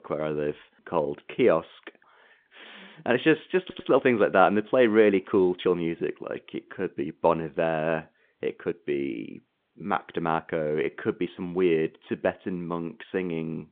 where I live called Kiosk. And it's just just little things like that and they play really cool chill music like it could be Bon Iver, it could be Mac DeMarco, it could be some weird Tibetan monk singing